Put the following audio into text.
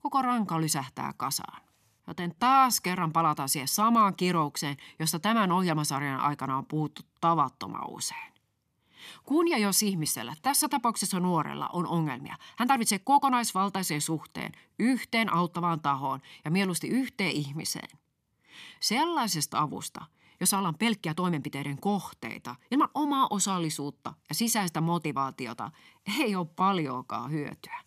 koko ranka lysähtää kasaan. Joten taas kerran palataan siihen samaan kiroukseen, josta tämän ohjelmasarjan aikana on puhuttu tavattomaan usein. Kun ja jos ihmisellä, tässä tapauksessa nuorella, on ongelmia, hän tarvitsee kokonaisvaltaiseen suhteen, yhteen auttavaan tahoon ja mieluusti yhteen ihmiseen. Sellaisesta avusta, jossa ollaan pelkkiä toimenpiteiden kohteita, ilman omaa osallisuutta ja sisäistä motivaatiota, ei ole paljonkaan hyötyä.